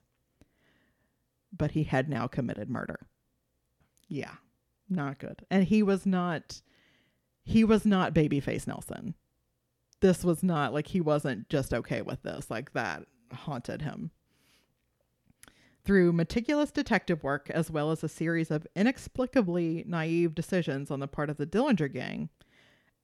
$20,000. But he had now committed murder. Yeah, not good. And he was not... he was not babyface Nelson. This was not like he wasn't just okay with this. Like that haunted him. Through meticulous detective work, as well as a series of inexplicably naive decisions on the part of the Dillinger gang,